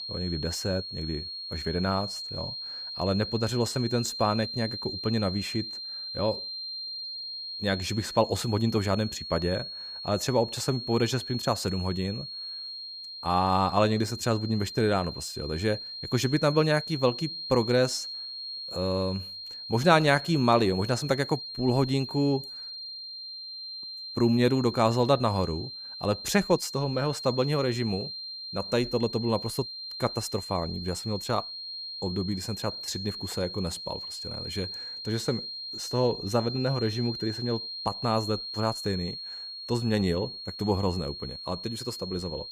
jo, někdy 10, někdy až v 11, jo. Ale nepodařilo se mi ten spánek nějak jako úplně navýšit, jo. Nějak, že bych spal 8 hodin, to v žádném případě, ale třeba občas se mi povede, že spím třeba 7 hodin, a, ale někdy se třeba zbudím ve 4 ráno. Prostě, jo. Takže, jako, že by tam byl nějaký velký progres, eh, možná nějaký malý, jo. možná jsem tak jako půl hodinku v průměru dokázal dát nahoru, ale přechod z toho mého stabilního režimu na tady tohle to bylo naprosto katastrofální, protože já jsem měl třeba období, kdy jsem třeba tři dny v kuse jako nespal. Prostě ne. takže, to, že jsem z toho zavedeného režimu, který jsem měl 15 let pořád stejný, to změnil, tak to bylo hrozné úplně. Ale teď už se to stabilizovalo.